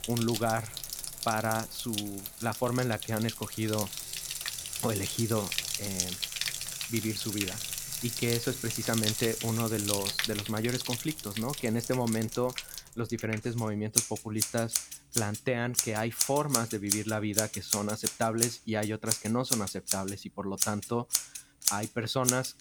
un lugar para su la forma en la que han escogido o elegido. Eh, vivir su vida y que eso es precisamente uno de los, de los mayores conflictos, ¿no? Que en este momento los diferentes movimientos populistas plantean que hay formas de vivir la vida que son aceptables y hay otras que no son aceptables y por lo tanto hay personas